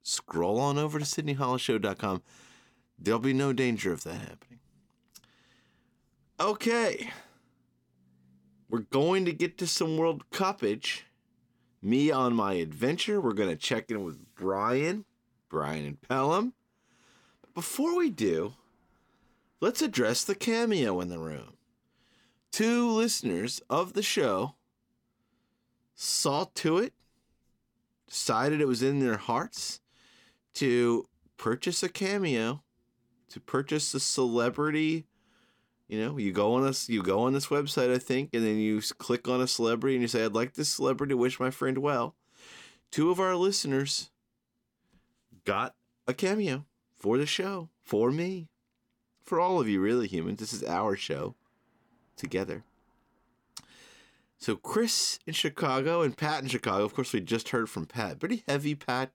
scroll on over to sydneyhollishow.com. There'll be no danger of that happening. Okay, we're going to get to some World cuppage. Me on my adventure. We're going to check in with Brian. Brian and Pelham. before we do, let's address the cameo in the room. Two listeners of the show saw to it, decided it was in their hearts to purchase a cameo, to purchase a celebrity. You know, you go on us you go on this website, I think, and then you click on a celebrity and you say, I'd like this celebrity to wish my friend well. Two of our listeners got a cameo for the show for me for all of you really humans this is our show together so chris in chicago and pat in chicago of course we just heard from pat pretty heavy pat